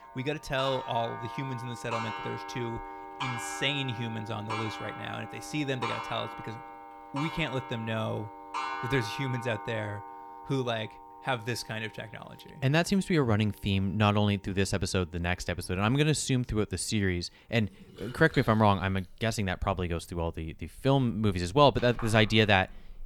we got to tell all the humans in the settlement that there's two insane humans on the loose right now. And if they see them, they got to tell us because we can't let them know that there's humans out there who like." Have this kind of technology, and that seems to be a running theme, not only through this episode, the next episode, and I'm going to assume throughout the series. And correct me if I'm wrong. I'm guessing that probably goes through all the the film movies as well. But that, this idea that